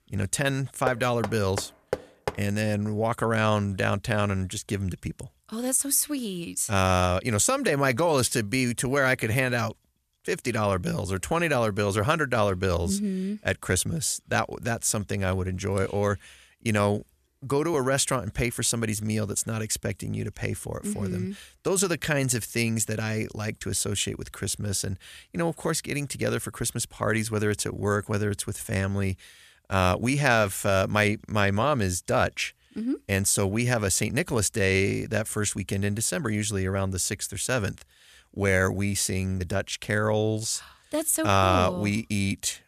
you know ten five dollar bills, and then walk around downtown and just give them to people. Oh, that's so sweet. Uh, You know, someday my goal is to be to where I could hand out. Fifty dollar bills, or twenty dollar bills, or hundred dollar bills mm-hmm. at Christmas. That that's something I would enjoy. Or, you know, go to a restaurant and pay for somebody's meal that's not expecting you to pay for it mm-hmm. for them. Those are the kinds of things that I like to associate with Christmas. And, you know, of course, getting together for Christmas parties, whether it's at work, whether it's with family. Uh, we have uh, my my mom is Dutch, mm-hmm. and so we have a Saint Nicholas Day that first weekend in December, usually around the sixth or seventh. Where we sing the Dutch carols. That's so uh, cool. We eat,